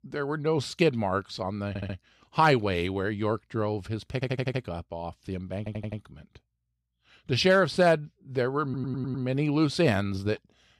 there were no skid marks on the highway where york drove his pickup off the embankment. the sheriff said there were many loose ends that